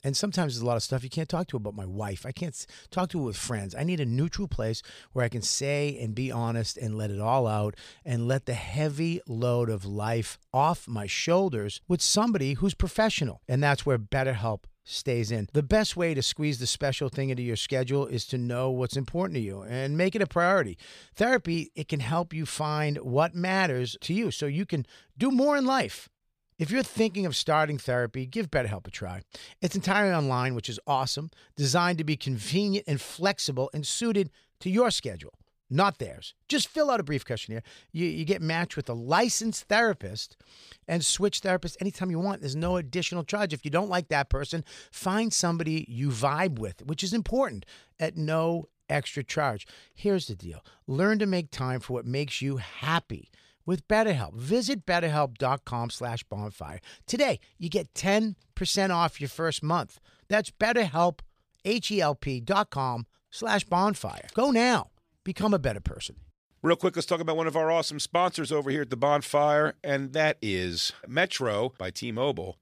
And sometimes there's a lot of stuff you can't talk to about my wife. I can't talk to her with friends. I need a neutral place where I can say and be honest and let it all out and let the heavy load of life off my shoulders with somebody who's professional. And that's where BetterHelp stays in. The best way to squeeze the special thing into your schedule is to know what's important to you and make it a priority. Therapy, it can help you find what matters to you so you can do more in life. If you're thinking of starting therapy, give BetterHelp a try. It's entirely online, which is awesome, designed to be convenient and flexible and suited to your schedule, not theirs. Just fill out a brief questionnaire. You, you get matched with a licensed therapist and switch therapists anytime you want. There's no additional charge. If you don't like that person, find somebody you vibe with, which is important, at no extra charge. Here's the deal learn to make time for what makes you happy. With BetterHelp, visit BetterHelp.com/bonfire today. You get ten percent off your first month. That's BetterHelp, hel slash bonfire Go now, become a better person. Real quick, let's talk about one of our awesome sponsors over here at the Bonfire, and that is Metro by T-Mobile.